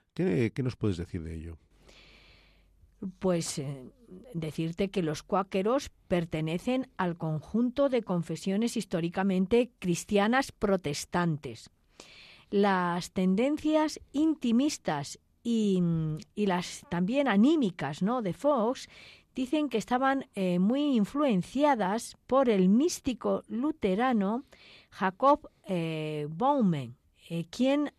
¿qué, qué nos puedes decir de ello? pues eh, decirte que los cuáqueros pertenecen al conjunto de confesiones históricamente cristianas protestantes. Las tendencias intimistas y, y las también anímicas ¿no? de Fox dicen que estaban eh, muy influenciadas por el místico luterano Jacob eh, Bauman, eh, quien